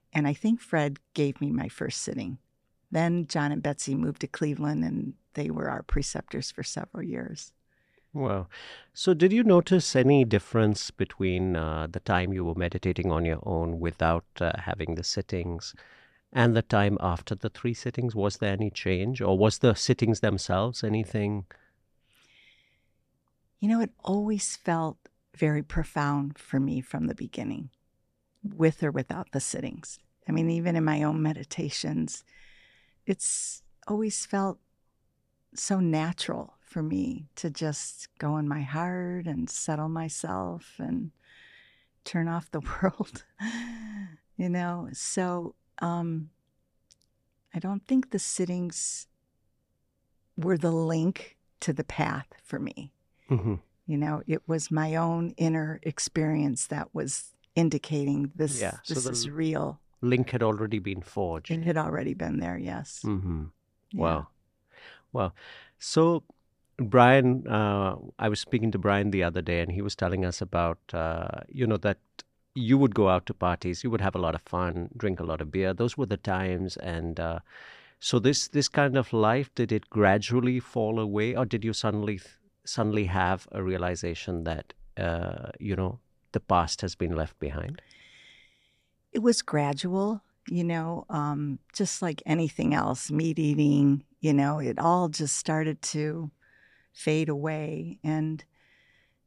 And I think Fred gave me my first sitting. Then John and Betsy moved to Cleveland and they were our preceptors for several years. Wow. So, did you notice any difference between uh, the time you were meditating on your own without uh, having the sittings and the time after the three sittings? Was there any change or was the sittings themselves anything? You know, it always felt very profound for me from the beginning, with or without the sittings. I mean, even in my own meditations, it's always felt so natural for me to just go in my heart and settle myself and turn off the world, you know? So um, I don't think the sittings were the link to the path for me. Mm-hmm. You know, it was my own inner experience that was indicating this. Yeah. This so the is real. Link had already been forged. It had already been there. Yes. Mm-hmm. Yeah. Wow. well. Wow. So, Brian, uh, I was speaking to Brian the other day, and he was telling us about uh, you know that you would go out to parties, you would have a lot of fun, drink a lot of beer. Those were the times. And uh, so, this this kind of life did it gradually fall away, or did you suddenly? Th- suddenly have a realization that uh, you know the past has been left behind it was gradual you know um, just like anything else meat eating you know it all just started to fade away and